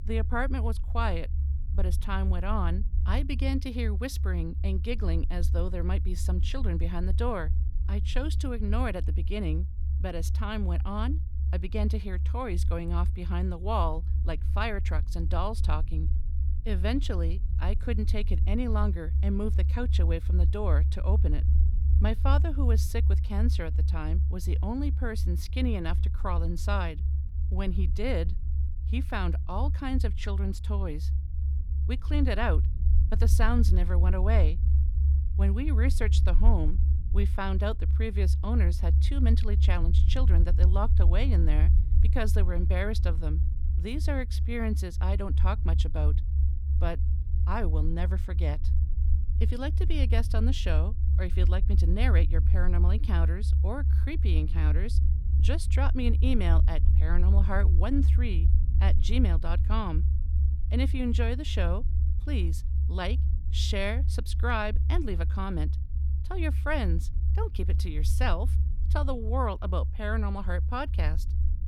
the apartment was quiet, but as time went on, I began to hear whispering and giggling as though there might be some children behind the door. I chose to ignore it at the beginning, but as time went on, I began to hear toys going off behind the wall like fire trucks and dolls talking. Eventually, I couldn't take it any longer and moved the couch away from the door to open it. My father, who was sick with cancer at the time, was the only person skinny enough to crawl inside. When he did, he found all kinds of children's toys. We cleaned it out. But the sounds never went away. When we researched the home, we found out the previous owners had two mentally challenged children that they locked away in there because they were embarrassed of them. These are experiences I don't talk much about, but I will never forget. If you'd like to be a guest on the show, or if you'd like me to narrate your paranormal encounters or creepy encounters, just drop me an email at paranormalheart13 at gmail.com. And if you enjoy the show, please. Like, share, subscribe, and leave a comment. Tell your friends. Don't keep it to yourself. Tell the world about Paranormal Heart Podcast.